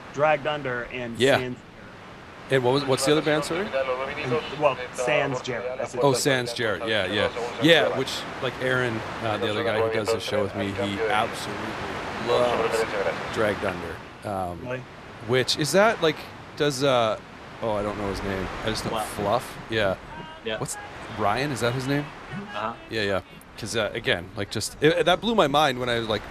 dragged under and stands. Yeah. And what was what's the other band story? and well sans jared i said oh like, sans jared yeah yeah yeah which like aaron uh the other guy who does this show with me he absolutely loves dragged under um really? which is that like does uh oh i don't know his name i just know what? fluff yeah yeah what's ryan is that his name uh huh. yeah yeah because uh again like just it, it, that blew my mind when i like